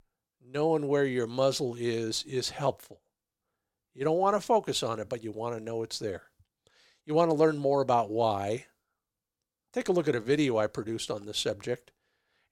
knowing where your muzzle is is helpful. You don't want to focus on it, but you want to know it's there. You want to learn more about why. Take a look at a video I produced on this subject.